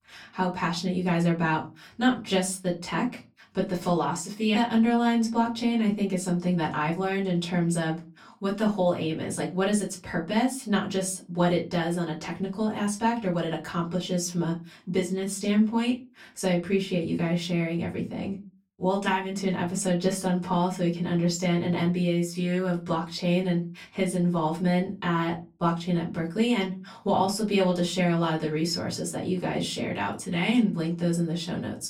how passionate you guys are about not just the tech but the philosophy that underlines blockchain. I think is something that I've learned in terms of what the whole aim is, like what is its purpose, not just what it does on a technical aspect or what it accomplishes from a business standpoint. So I appreciate you guys sharing everything. We'll dive into an episode just on Paul so he can understand an m b a s view of blockchain and his involvement at Blockchain at Berkeley. And we'll also be able to share a lot of the resources that you guys shared out today and link those in the show notes.